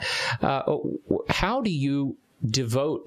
uh, how do you devote